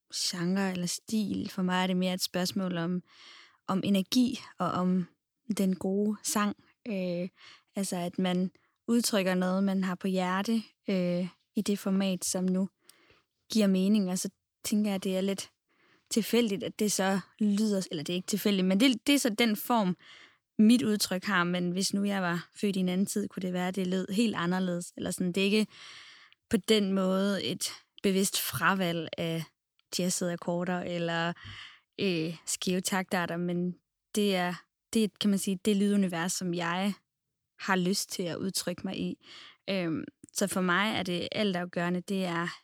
sanger eller stil. For mig er det mere et spørgsmål om, om energi og om den gode sang. Øh, altså at man udtrykker noget, man har på hjerte øh, i det format, som nu giver mening. Og så tænker jeg, at det er lidt tilfældigt, at det så lyder. Eller det er ikke tilfældigt, men det, det er så den form, mit udtryk har. Men hvis nu jeg var født i en anden tid, kunne det være, at det lød helt anderledes. Eller sådan. Det er ikke på den måde et bevidst fravalg af, at jeg sidder eller øh, skive taktarter, men det er det kan man sige, det lydunivers, som jeg har lyst til at udtrykke mig i. Øhm, så for mig er det alt afgørende, det er,